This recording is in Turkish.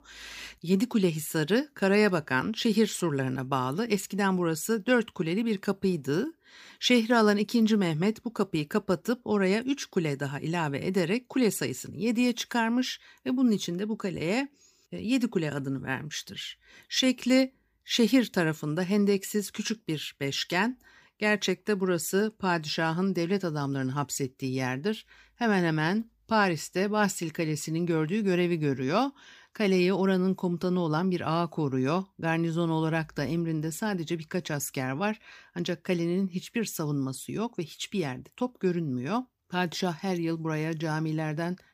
Yedi kule hisarı karaya bakan şehir surlarına bağlı. Eskiden burası dört kuleli bir kapıydı. Şehri alan ikinci Mehmet bu kapıyı kapatıp oraya 3 kule daha ilave ederek kule sayısını 7'ye çıkarmış. Ve bunun için de bu kaleye 7 kule adını vermiştir. Şekli şehir tarafında hendeksiz küçük bir beşgen. Gerçekte burası padişahın devlet adamlarını hapsettiği yerdir. Hemen hemen Paris'te Bastil Kalesi'nin gördüğü görevi görüyor. Kaleyi oranın komutanı olan bir ağa koruyor. Garnizon olarak da emrinde sadece birkaç asker var. Ancak kalenin hiçbir savunması yok ve hiçbir yerde top görünmüyor. Padişah her yıl buraya camilerden